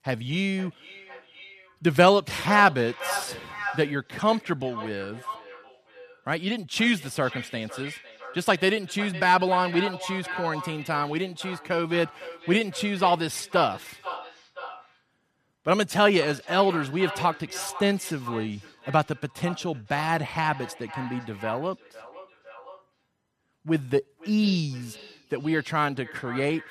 Have you developed habits that you're comfortable with? Right? You didn't choose the circumstances. Just like they didn't choose Babylon, we didn't choose quarantine time. We didn't choose COVID. We didn't choose all this stuff. But I'm going to tell you as elders, we have talked extensively about the potential bad habits that can be developed. With the ease that we are trying to create